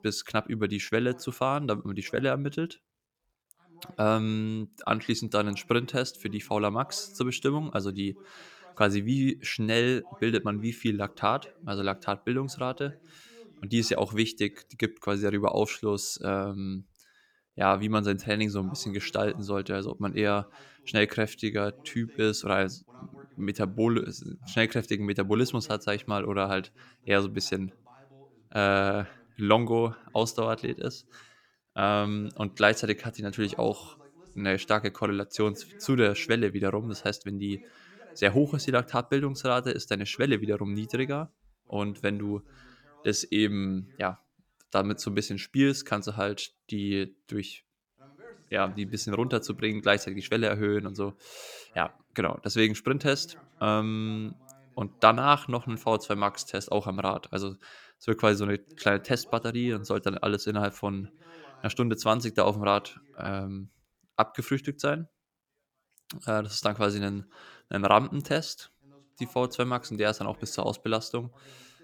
bis knapp über die Schwelle zu fahren, damit man die Schwelle ermittelt. Ähm, anschließend dann einen Sprinttest für die fauler Max zur Bestimmung, also die, quasi wie schnell bildet man wie viel Laktat, also Laktatbildungsrate. Und die ist ja auch wichtig, die gibt quasi darüber Aufschluss, ähm, ja, wie man sein Training so ein bisschen gestalten sollte, also ob man eher schnellkräftiger Typ ist oder also Metabolo- schnellkräftigen Metabolismus hat, sag ich mal, oder halt eher so ein bisschen äh, Longo- Ausdauerathlet ist. Ähm, und gleichzeitig hat die natürlich auch eine starke Korrelation zu, zu der Schwelle wiederum. Das heißt, wenn die sehr hoch ist, die Laktatbildungsrate, ist deine Schwelle wiederum niedriger. Und wenn du das eben ja, damit so ein bisschen spielst, kannst du halt die durch ja, die ein bisschen runterzubringen, gleichzeitig die Schwelle erhöhen und so. Ja. Genau, deswegen Sprinttest ähm, und danach noch einen V2 Max Test, auch am Rad. Also es wird quasi so eine kleine Testbatterie und sollte dann alles innerhalb von einer Stunde 20 da auf dem Rad ähm, abgefrühstückt sein. Äh, das ist dann quasi ein Rampentest, die V2 Max und der ist dann auch bis zur Ausbelastung.